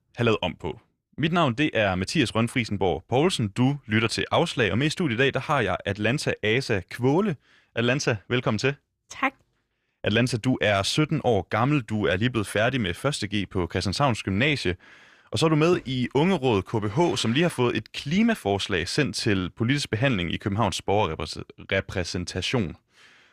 have lavet om på. Mit navn det er Mathias Rønfrisenborg Poulsen. Du lytter til afslag, og med i studiet i dag der har jeg Atlanta Asa Kvåle. Atlanta, velkommen til. Tak. Atlanta, du er 17 år gammel. Du er lige blevet færdig med første G på Christianshavns Gymnasie. Og så er du med i Ungerådet KBH, som lige har fået et klimaforslag sendt til politisk behandling i Københavns borgerrepræsentation.